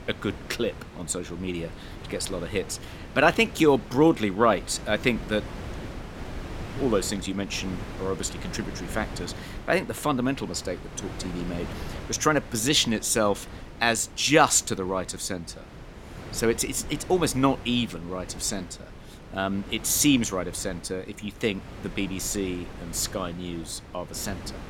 a good clip on social media, which gets a lot of hits. But I think you're broadly right. I think that all those things you mentioned are obviously contributory factors. But I think the fundamental mistake that Talk TV made was trying to position itself as just to the right of center. So it's, it's it's almost not even right of center. Um, it seems right of center if you think the BBC and Sky News are the center,